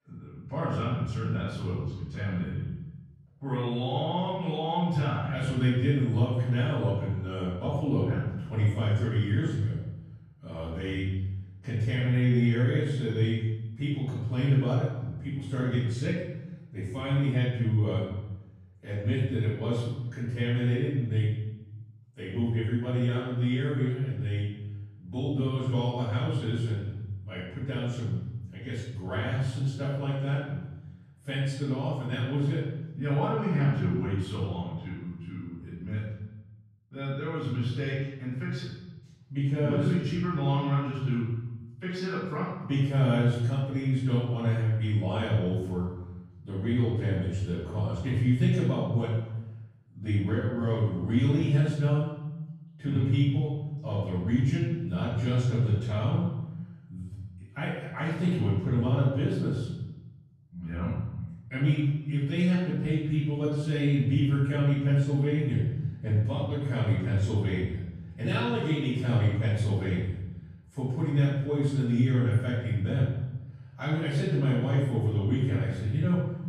as far as I'm concerned, that soil is contaminated for a long, long time. That's what they did in Love Canal up in uh, Buffalo yeah. 25, 30 years ago. Uh, they contaminated the areas. So they people complained about it and people started getting sick. They finally had to uh, admit that it was contaminated and they they moved everybody out of the area and they bulldozed all the houses and I put down some I guess grass and stuff like that and fenced it off and that was it. Yeah, why do we have to wait so long to to admit that there was a mistake and fix it? Because, Wouldn't it be cheaper in the long run just to fix it up front? Because companies don't want to have, be liable for the real damage they've caused. If you think about what the railroad really has done to mm-hmm. the people of the region, not just of the town, I I think it would put them out of business. Yeah, I mean, if they have to pay people, let's say in Beaver County, Pennsylvania, and Butler County, Pennsylvania. In Allegheny County, Pennsylvania, for putting that poison in the air and affecting them, I, w- I said to my wife over the weekend. I said, "You know,